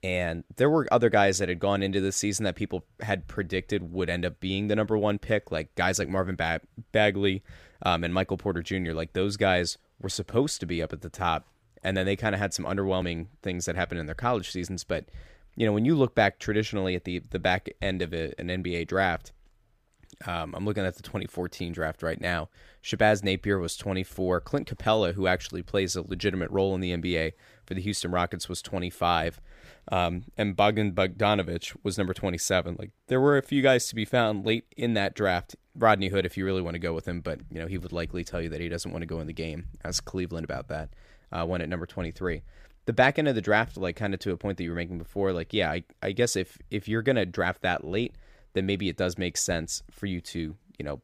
And there were other guys that had gone into the season that people had predicted would end up being the number one pick, like guys like Marvin ba- Bagley um, and Michael Porter Jr. Like those guys were supposed to be up at the top. And then they kind of had some underwhelming things that happened in their college seasons. But, you know, when you look back traditionally at the, the back end of a, an NBA draft, um, I'm looking at the 2014 draft right now. Shabazz Napier was 24. Clint Capella, who actually plays a legitimate role in the NBA. For the Houston Rockets was twenty five, um, and Bogdan Bogdanovic was number twenty seven. Like there were a few guys to be found late in that draft. Rodney Hood, if you really want to go with him, but you know he would likely tell you that he doesn't want to go in the game. As Cleveland about that, uh, went at number twenty three. The back end of the draft, like kind of to a point that you were making before. Like yeah, I, I guess if if you're going to draft that late, then maybe it does make sense for you to you know